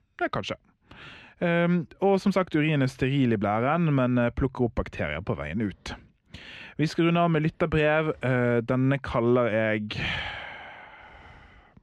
Ja, kanskje. Og som sagt, urinen er steril i blæren, men plukker opp bakterier på veien ut. Vi skal runde av med lytterbrev. Denne kaller jeg